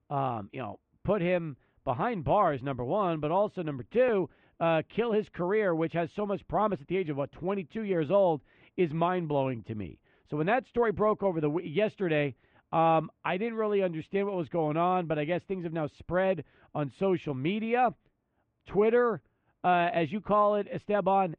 um, you know put him Behind bars, number one, but also number two, uh, kill his career, which has so much promise at the age of what twenty-two years old, is mind blowing to me. So when that story broke over the w- yesterday, um, I didn't really understand what was going on, but I guess things have now spread on social media, Twitter, uh, as you call it, Esteban